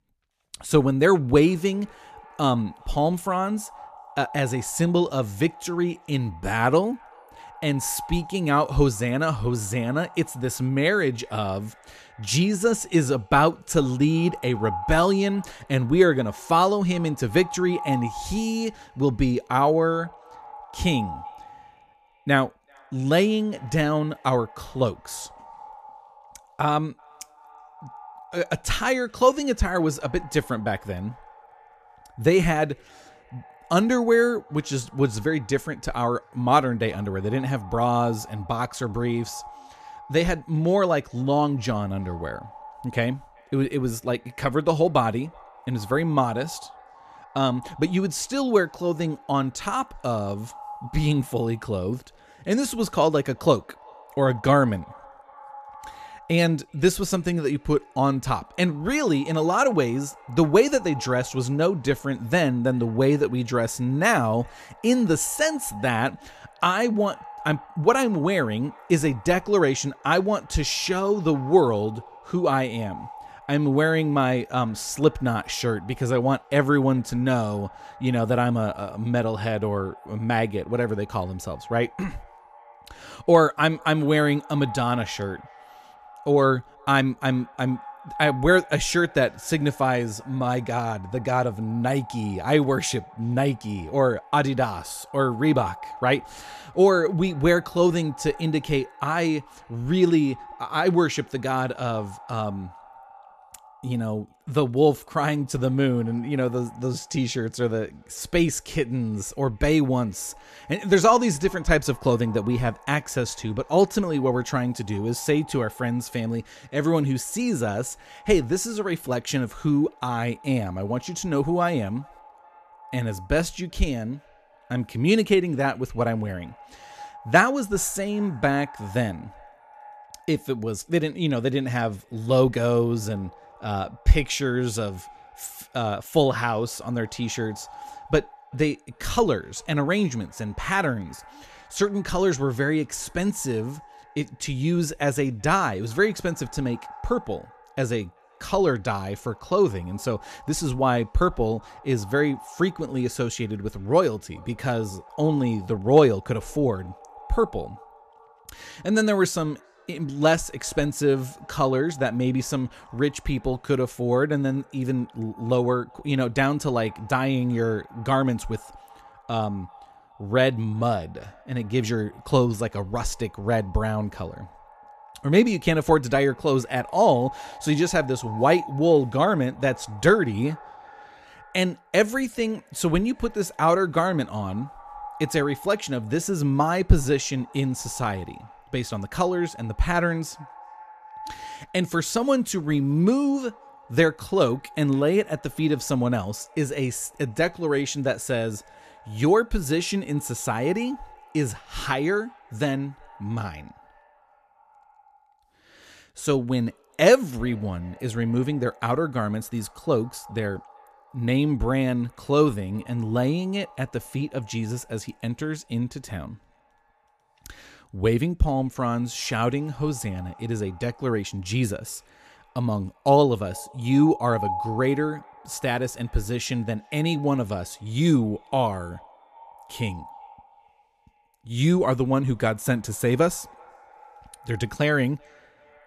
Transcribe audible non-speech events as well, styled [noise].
So when they're waving um, palm fronds uh, as a symbol of victory in battle, And speaking out, Hosanna, Hosanna. It's this marriage of Jesus is about to lead a rebellion and we are going to follow him into victory and he will be our king. Now, laying down our cloaks, um, attire clothing attire was a bit different back then, they had. Underwear, which is was very different to our modern day underwear. They didn't have bras and boxer briefs; they had more like long john underwear. Okay, it, it was like it covered the whole body and is very modest. Um, but you would still wear clothing on top of being fully clothed, and this was called like a cloak or a garment and this was something that you put on top and really in a lot of ways the way that they dressed was no different then than the way that we dress now in the sense that i want I'm, what i'm wearing is a declaration i want to show the world who i am i'm wearing my um, slipknot shirt because i want everyone to know you know that i'm a, a metalhead or a maggot whatever they call themselves right [clears throat] or I'm, I'm wearing a madonna shirt or I'm I'm I'm I wear a shirt that signifies my god, the god of Nike. I worship Nike or Adidas or Reebok, right? Or we wear clothing to indicate I really I worship the god of. Um, you know, the wolf crying to the moon and, you know, those those t-shirts or the space kittens or bay once. And there's all these different types of clothing that we have access to, but ultimately what we're trying to do is say to our friends, family, everyone who sees us, hey, this is a reflection of who I am. I want you to know who I am. And as best you can, I'm communicating that with what I'm wearing. That was the same back then. If it was they didn't you know they didn't have logos and uh, pictures of f- uh, full house on their t-shirts but the colors and arrangements and patterns certain colors were very expensive it, to use as a dye it was very expensive to make purple as a color dye for clothing and so this is why purple is very frequently associated with royalty because only the royal could afford purple and then there were some in less expensive colors that maybe some rich people could afford, and then even lower, you know, down to like dyeing your garments with um, red mud, and it gives your clothes like a rustic red brown color. Or maybe you can't afford to dye your clothes at all, so you just have this white wool garment that's dirty, and everything. So when you put this outer garment on, it's a reflection of this is my position in society. Based on the colors and the patterns. And for someone to remove their cloak and lay it at the feet of someone else is a, a declaration that says, Your position in society is higher than mine. So when everyone is removing their outer garments, these cloaks, their name brand clothing, and laying it at the feet of Jesus as he enters into town. Waving palm fronds, shouting Hosanna. It is a declaration. Jesus, among all of us, you are of a greater status and position than any one of us. You are King. You are the one who God sent to save us. They're declaring,